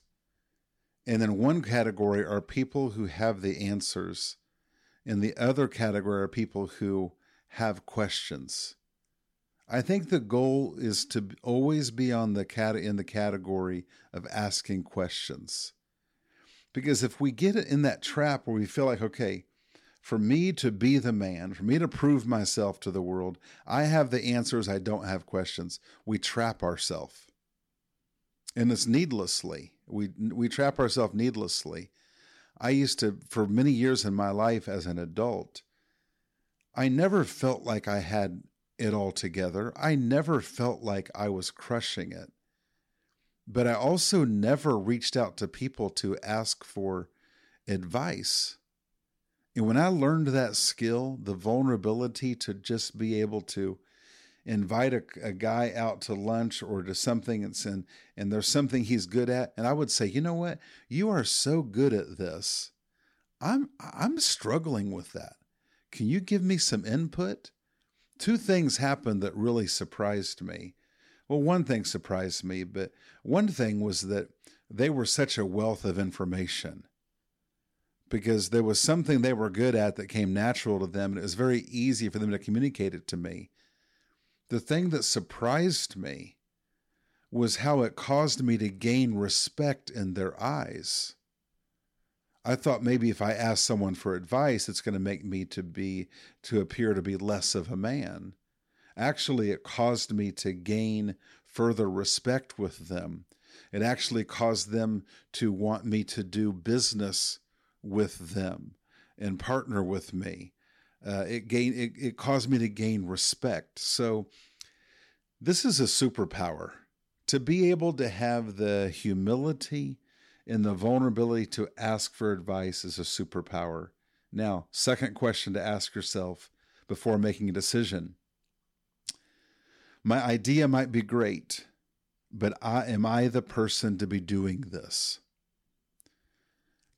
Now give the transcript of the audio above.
and then one category are people who have the answers, and the other category are people who have questions, I think the goal is to always be on the cat- in the category of asking questions. Because if we get in that trap where we feel like, okay, for me to be the man, for me to prove myself to the world, I have the answers, I don't have questions. We trap ourselves. And it's needlessly. We, we trap ourselves needlessly. I used to, for many years in my life as an adult, I never felt like I had it all together. I never felt like I was crushing it. But I also never reached out to people to ask for advice. And when I learned that skill, the vulnerability to just be able to invite a, a guy out to lunch or to something, and, send, and there's something he's good at, and I would say, you know what? You are so good at this. I'm, I'm struggling with that. Can you give me some input? Two things happened that really surprised me. Well one thing surprised me but one thing was that they were such a wealth of information because there was something they were good at that came natural to them and it was very easy for them to communicate it to me the thing that surprised me was how it caused me to gain respect in their eyes i thought maybe if i ask someone for advice it's going to make me to be to appear to be less of a man Actually, it caused me to gain further respect with them. It actually caused them to want me to do business with them and partner with me. Uh, it, gained, it, it caused me to gain respect. So, this is a superpower. To be able to have the humility and the vulnerability to ask for advice is a superpower. Now, second question to ask yourself before making a decision. My idea might be great, but I, am I the person to be doing this?